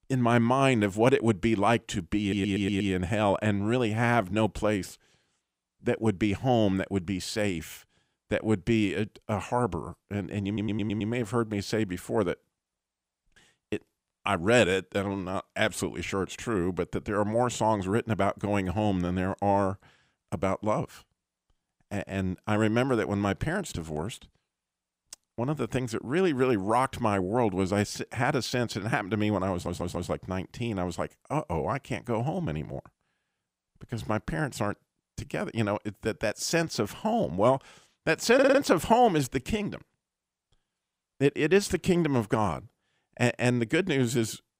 In my mind, of what it would be like to be in hell and really have no place that would be home, that would be safe, that would be a, a harbor. And, and you may have heard me say before that it. I read it, that I'm not absolutely sure it's true, but that there are more songs written about going home than there are about love. And I remember that when my parents divorced, one of the things that really, really rocked my world was I had a sense, and it happened to me when I was like 19, I was like, uh-oh, I can't go home anymore because my parents aren't together. You know, it, that, that sense of home. Well, that sense of home is the kingdom. It, it is the kingdom of God. And, and the good news is